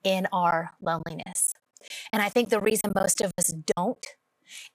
in our loneliness? And I think the reason most of us don't